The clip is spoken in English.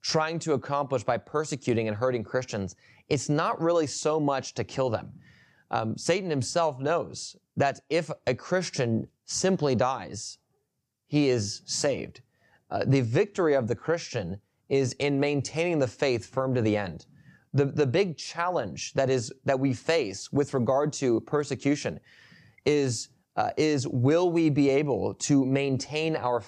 trying to accomplish by persecuting and hurting christians it's not really so much to kill them um, satan himself knows that if a christian simply dies he is saved uh, the victory of the christian is in maintaining the faith firm to the end the, the big challenge that is that we face with regard to persecution is uh, is will we be able to maintain our